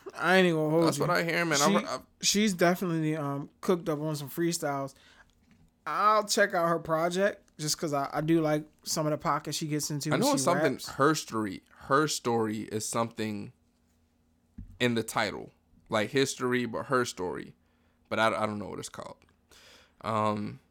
I ain't even gonna hold her. That's you. what I hear, man. She, I've, I've, she's definitely um cooked up on some freestyles. I'll check out her project just because I, I do like some of the pockets she gets into. I know when it's she something raps. her story, her story is something in the title. Like history, but her story. But I, I don't know what it's called. Um,